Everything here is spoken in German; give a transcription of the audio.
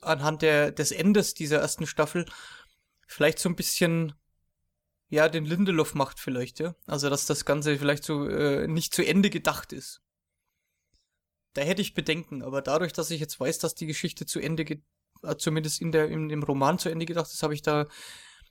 anhand der des Endes dieser ersten Staffel vielleicht so ein bisschen ja den Lindelof macht vielleicht, ja, also dass das Ganze vielleicht so äh, nicht zu Ende gedacht ist. Da hätte ich Bedenken, aber dadurch, dass ich jetzt weiß, dass die Geschichte zu Ende ge- äh, zumindest in der in dem Roman zu Ende gedacht, ist, habe ich da